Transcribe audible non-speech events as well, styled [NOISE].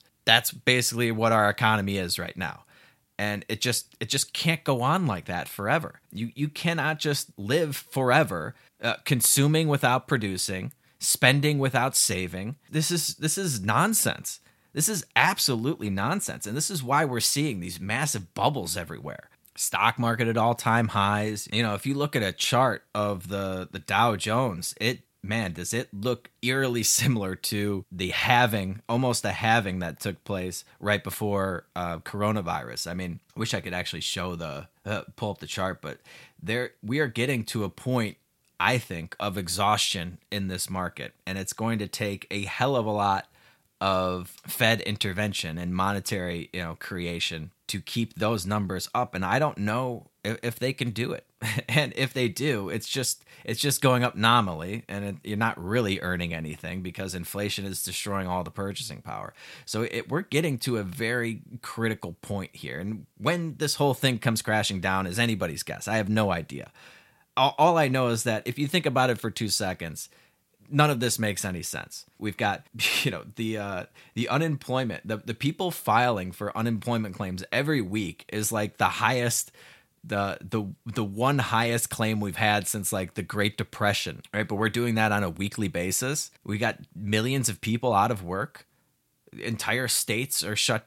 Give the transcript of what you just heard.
That's basically what our economy is right now. And it just it just can't go on like that forever. You you cannot just live forever uh, consuming without producing spending without saving this is this is nonsense this is absolutely nonsense and this is why we're seeing these massive bubbles everywhere stock market at all time highs you know if you look at a chart of the, the dow jones it man does it look eerily similar to the having almost a having that took place right before uh coronavirus i mean i wish i could actually show the uh, pull up the chart but there we are getting to a point I think of exhaustion in this market and it's going to take a hell of a lot of fed intervention and monetary you know creation to keep those numbers up and I don't know if they can do it [LAUGHS] and if they do it's just it's just going up nominally and it, you're not really earning anything because inflation is destroying all the purchasing power so it, we're getting to a very critical point here and when this whole thing comes crashing down is anybody's guess I have no idea. All I know is that if you think about it for two seconds, none of this makes any sense. We've got, you know, the uh, the unemployment, the, the people filing for unemployment claims every week is like the highest, the the the one highest claim we've had since like the Great Depression. Right. But we're doing that on a weekly basis. We got millions of people out of work. Entire states are shut